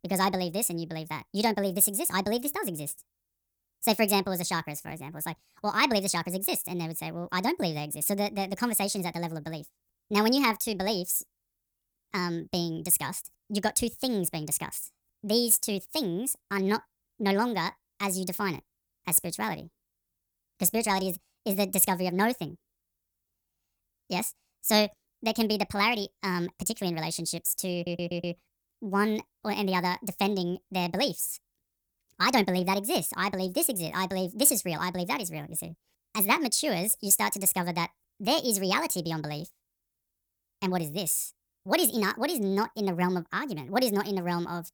Because I believe this and you believe that. You don't believe this exists. I believe this does exist. Say, for example, as a chakras, for example, it's like, well, I believe the chakras exist. And they would say, Well, I don't believe they exist. So the the, the conversation is at the level of belief. Now, when you have two beliefs, um, being discussed you've got two things being discussed these two things are not no longer as you define it as spirituality because spirituality is, is the discovery of no thing yes so there can be the polarity um, particularly in relationships to one or, and the other defending their beliefs I don't believe that exists. I believe this exists. I believe this is real. I believe that is real, you see. As that matures, you start to discover that there is reality beyond belief. And what is this? What is in what is not in the realm of argument? What is not in the realm of